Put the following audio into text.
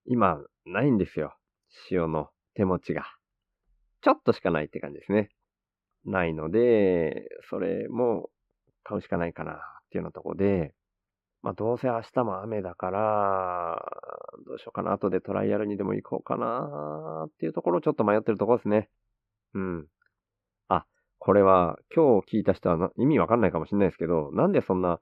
今ないんですよ。塩の手持ちが。ちょっとしかないって感じですね。ないので、それも買うしかないかなっていうようなところで、まあ、どうせ明日も雨だから、どうしようかな。後でトライアルにでも行こうかなっていうところをちょっと迷ってるところですね。うん。あ、これは今日聞いた人は意味わかんないかもしれないですけど、なんでそんな